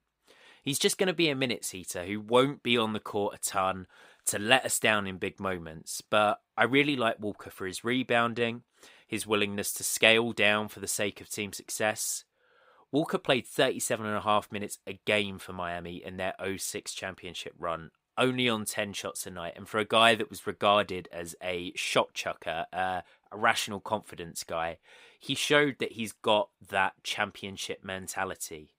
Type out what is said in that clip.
He's just gonna be a minutes eater who won't be on the court a ton to let us down in big moments, but I really like Walker for his rebounding, his willingness to scale down for the sake of team success. Walker played thirty-seven and a half minutes a game for Miami in their 06 championship run, only on ten shots a night, and for a guy that was regarded as a shot chucker, uh a rational confidence guy, he showed that he's got that championship mentality.